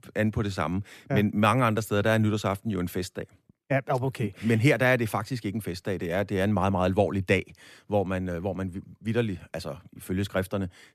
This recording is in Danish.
an på det samme. Ja. Men mange andre steder, der er nytårsaften jo en festdag. Ja, okay. Men her, der er det faktisk ikke en festdag. Det er, det er en meget, meget alvorlig dag, hvor man, hvor man vidderligt, altså ifølge skrifterne,